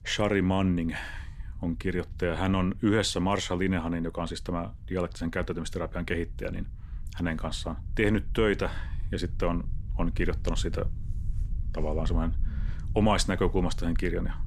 Shari Manning on kirjoittaja. Hän on yhdessä Marsha Linehanin, joka on siis tämä dialektisen käyttäytymisterapian kehittäjä, niin hänen kanssaan tehnyt töitä ja sitten on, on kirjoittanut sitä tavallaan semmoinen kirjan. Ja